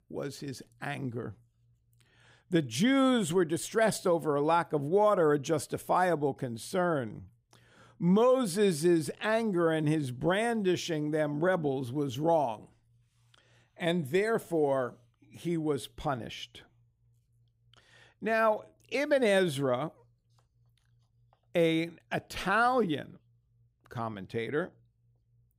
was his anger. The Jews were distressed over a lack of water, a justifiable concern. Moses' anger and his brandishing them rebels was wrong, and therefore he was punished. Now, Ibn Ezra, an Italian commentator,